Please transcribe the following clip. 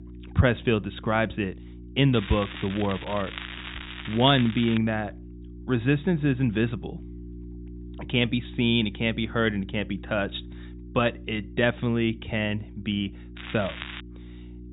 pressfield describes it in the book the war of art. one being that resistance is invisible. it can't be seen. it can't be heard. and it can't be touched. But it definitely can be felt.